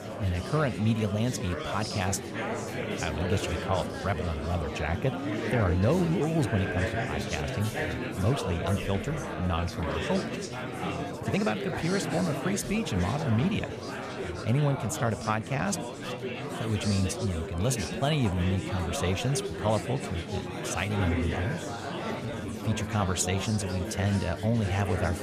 in a current media landscape. Podcast. I guess you could call it the rebel in a leather jacket. There are no rules when it comes to podcasting. They're mostly unfiltered, non commercial. If you think about it, they're the purest form of free speech in modern media. Uh, anyone can start a podcast, which means you, know, you can listen to plenty of unique conversations from colorful to exciting individuals. Feature conversations that we tend to only have with our